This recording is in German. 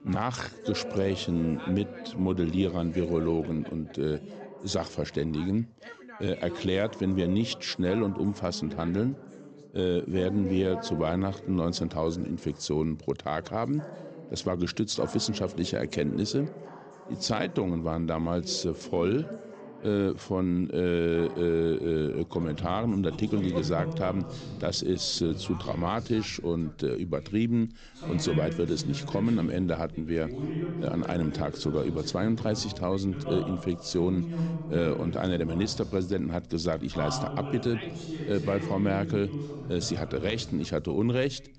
nach Gesprächen mit Modellierern, Virologen und äh, Sachverständigen äh, erklärt, wenn wir nicht schnell und umfassend handeln, werden wir zu Weihnachten 19.000 Infektionen pro Tag haben. Das war gestützt auf wissenschaftliche Erkenntnisse. Die Zeitungen waren damals voll von Kommentaren und Artikeln, die gesagt haben, das ist zu dramatisch und übertrieben und so weit wird es nicht kommen. Am Ende hatten wir an einem Tag sogar über 32.000 Infektionen. Und einer der Ministerpräsidenten hat gesagt, ich leiste Abbitte bei Frau Merkel, Sie hatte Recht und ich hatte Unrecht,